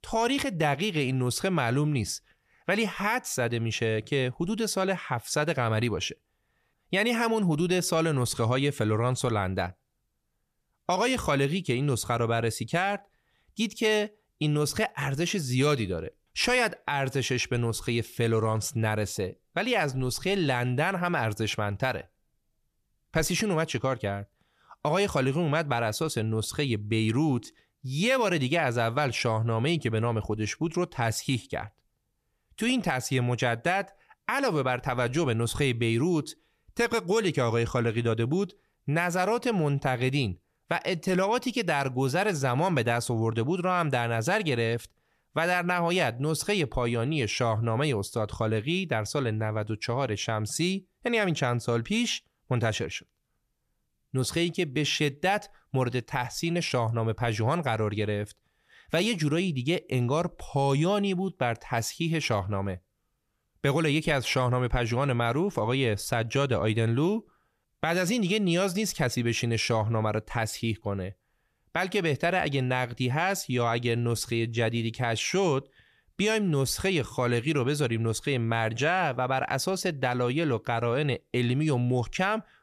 تاریخ دقیق این نسخه معلوم نیست ولی حد زده میشه که حدود سال 700 قمری باشه یعنی همون حدود سال نسخه های فلورانس و لندن آقای خالقی که این نسخه را بررسی کرد دید که این نسخه ارزش زیادی داره شاید ارزشش به نسخه فلورانس نرسه ولی از نسخه لندن هم ارزشمندتره. پس ایشون اومد چی کار کرد؟ آقای خالقی اومد بر اساس نسخه بیروت یه بار دیگه از اول شاهنامه ای که به نام خودش بود رو تصحیح کرد. تو این تصحیح مجدد علاوه بر توجه به نسخه بیروت، طبق قولی که آقای خالقی داده بود، نظرات منتقدین و اطلاعاتی که در گذر زمان به دست آورده بود را هم در نظر گرفت. و در نهایت نسخه پایانی شاهنامه استاد خالقی در سال 94 شمسی یعنی همین چند سال پیش منتشر شد. نسخه ای که به شدت مورد تحسین شاهنامه پژوهان قرار گرفت و یه جورایی دیگه انگار پایانی بود بر تصحیح شاهنامه. به قول یکی از شاهنامه پژوهان معروف آقای سجاد آیدنلو بعد از این دیگه نیاز نیست کسی بشینه شاهنامه رو تصحیح کنه بلکه بهتر اگه نقدی هست یا اگه نسخه جدیدی کش شد بیایم نسخه خالقی رو بذاریم نسخه مرجع و بر اساس دلایل و قرائن علمی و محکم